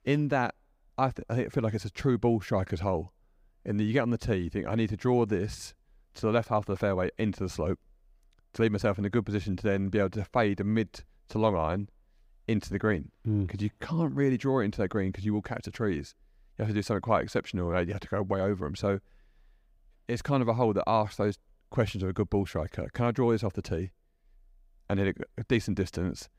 in that, I, th- I feel like it's a true ball striker's hole. In the, you get on the tee, you think, I need to draw this to the left half of the fairway into the slope to leave myself in a good position to then be able to fade a mid to long iron. Into the green because mm. you can't really draw it into that green because you will catch the trees. You have to do something quite exceptional. You have to go way over them. So it's kind of a hole that asks those questions of a good ball striker. Can I draw this off the tee and hit a decent distance,